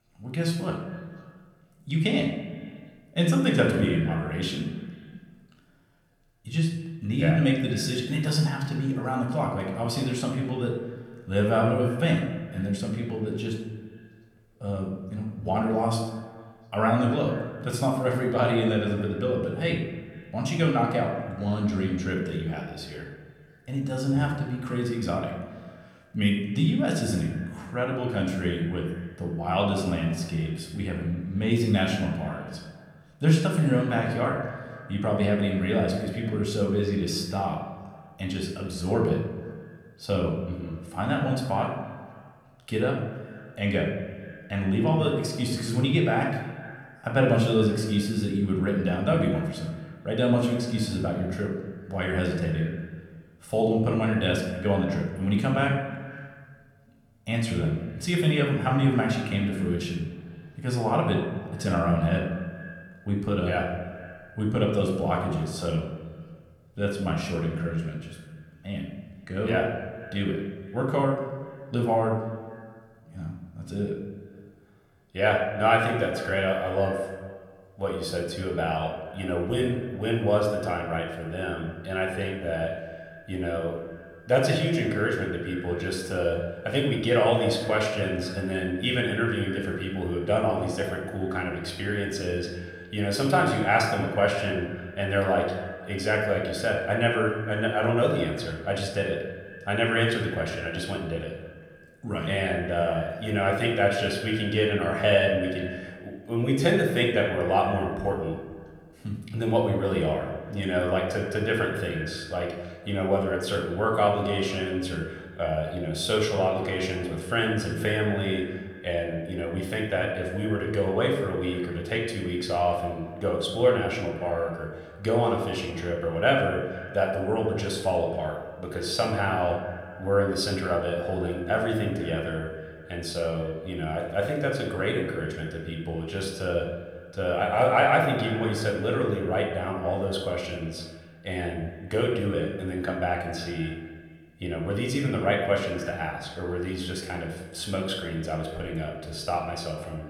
Well, guess what? You can, and some things have mm. to be in moderation. You just need yeah. to make the decision, and it doesn't have to be around the clock. Like obviously, there's some people that live out of a van, and there's some people that just, uh, you know, wander lost around the globe. That's not for everybody, and that doesn't fit the bill. But hey. Why don't you go knock out one dream trip that you have this year? And it doesn't have to be crazy exotic. I mean, the US is an incredible country with the wildest landscapes. We have amazing national parks. There's stuff in your own backyard that you probably haven't even realized because people are so busy to stop and just absorb it. So mm-hmm. find that one spot, get up, and go. And leave all the excuses. Because when you get back, I bet a bunch of those excuses that you would written down. That would be one for somebody write down a bunch of excuses about your trip while you're hesitating fold them put them on your desk and go on the trip and when you come back answer them and see if any of them how many of them actually came to fruition because a lot of it it's in our own head we put a yeah. we put up those blockages so that's my short encouragement just man go yeah. do it work hard live hard you know that's it yeah no i think that's great i, I love what you said too about you know when when was the time right for them and i think that you know that's a huge encouragement to people just to i think we get all these questions and then even interviewing different people who have done all these different cool kind of experiences you know sometimes you ask them a question and they're like exactly like you said i never i, n- I don't know the answer i just did it i never answered the question i just went and did it right and uh, you know i think that's just we can get in our head and we can when we tend to think that we're a lot more important than what we really are, you know, like to to different things like you know whether it's certain work obligations or uh, you know social obligations with friends and family. and you know we think that if we were to go away for a week or to take two weeks off and go explore a national park or go on a fishing trip or whatever, that the world would just fall apart because somehow we're in the center of it, holding everything together. And so you know I, I think that's a great encouragement to people just to, to, I, I, I think even what you said, literally write down all those questions and go do it and then come back and see, you know, were these even the right questions to ask? Or were these just kind of smoke screens I was putting up to stop myself from